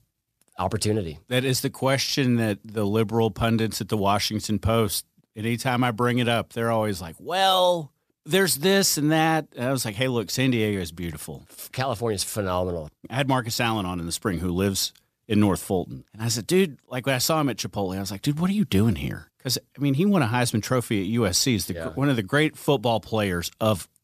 Opportunity. That is the question that the liberal pundits at the Washington Post, anytime I bring it up, they're always like, well, there's this and that. And I was like, hey, look, San Diego is beautiful. California's phenomenal. I had Marcus Allen on in the spring, who lives in North Fulton. And I said, dude, like when I saw him at Chipotle, I was like, dude, what are you doing here? Because, I mean, he won a Heisman Trophy at USC. He's the, yeah. one of the great football players of